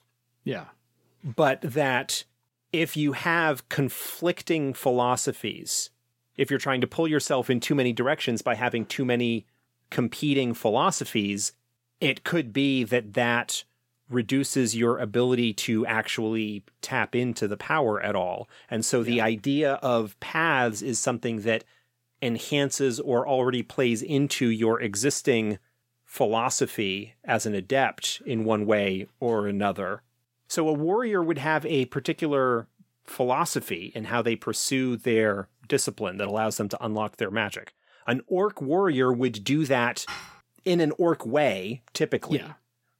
Yeah. But that if you have conflicting philosophies, if you're trying to pull yourself in too many directions by having too many competing philosophies, it could be that that reduces your ability to actually tap into the power at all. And so yeah. the idea of paths is something that enhances or already plays into your existing philosophy as an adept in one way or another. So a warrior would have a particular philosophy in how they pursue their discipline that allows them to unlock their magic. An orc warrior would do that in an orc way typically.